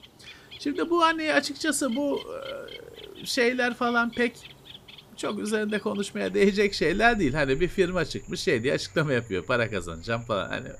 Şimdi bu hani açıkçası bu şeyler falan pek çok üzerinde konuşmaya değecek şeyler değil. Hani bir firma çıkmış şey diye açıklama yapıyor. Para kazanacağım falan.